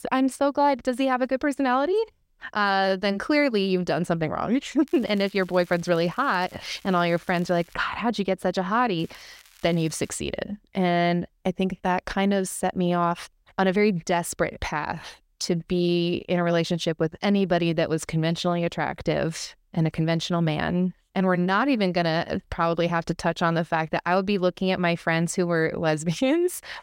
I'm so glad. Does he have a good personality? Uh, then clearly you've done something wrong. and if your boyfriend's really hot and all your friends are like, God, how'd you get such a hottie? Then you've succeeded. And I think that kind of set me off on a very desperate path to be in a relationship with anybody that was conventionally attractive. And a conventional man. And we're not even gonna probably have to touch on the fact that I would be looking at my friends who were lesbians